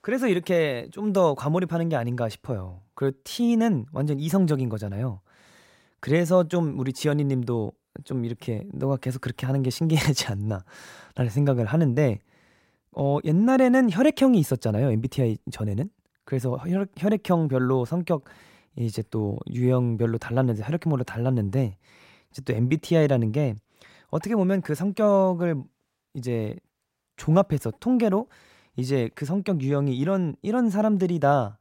그래서 이렇게 좀더 과몰입하는 게 아닌가 싶어요 그리고 T는 완전 이성적인 거잖아요 그래서 좀 우리 지연이님도 좀 이렇게 너가 계속 그렇게 하는 게 신기하지 않나 라는 생각을 하는데 어 옛날에는 혈액형이 있었잖아요 MBTI 전에는 그래서 혈액형별로 성격 이제 또 유형별로 달랐는데 하액키모로 달랐는데 이제 또 MBTI라는 게 어떻게 보면 그 성격을 이제 종합해서 통계로 이제 그 성격 유형이 이런 이런